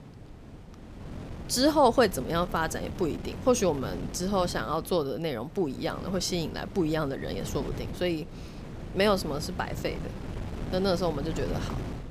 之后会怎么样发展也不一定。或许我们之后想要做的内容不一样了，会吸引来不一样的人也说不定。所以没有什么是白费的。那那个时候我们就觉得好